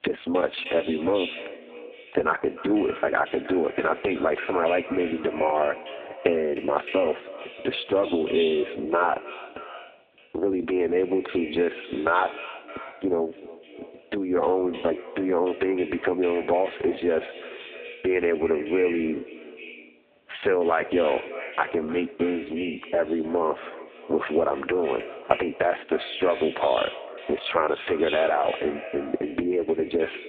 this much every month, then I could do it." Like I could do it. And I think like somebody like maybe Demar and myself, the struggle is not really being able to just not you know do your own like do your own thing and become your own boss it's just being able to really feel like yo i can make ends meet every month with what i'm doing i think that's the struggle part is trying to figure that out and and, and be able to just